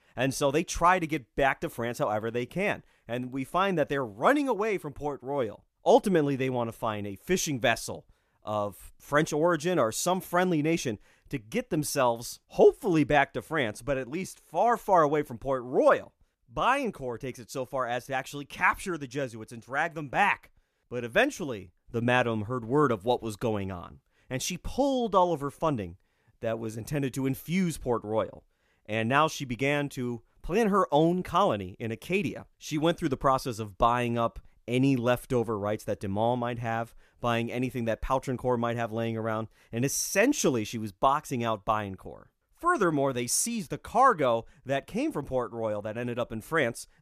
And so they try to get back to France however they can. And we find that they're running away from Port Royal. Ultimately, they want to find a fishing vessel of French origin or some friendly nation to get themselves, hopefully, back to France, but at least far, far away from Port Royal. Biancourt takes it so far as to actually capture the Jesuits and drag them back. But eventually, the madam heard word of what was going on. And she pulled all of her funding that was intended to infuse Port Royal and now she began to plan her own colony in acadia she went through the process of buying up any leftover rights that de Maul might have buying anything that poutrincourt might have laying around and essentially she was boxing out byencore furthermore they seized the cargo that came from port royal that ended up in france